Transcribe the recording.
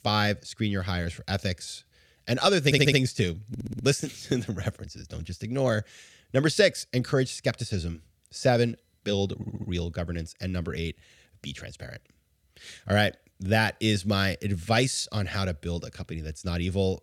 Five, screen your hires for ethics and other things too. Listen to the references, don't just ignore. Number six, encourage skepticism. Seven, build real governance. And number eight, be transparent. All right, that is my advice on how to build a company that's not evil.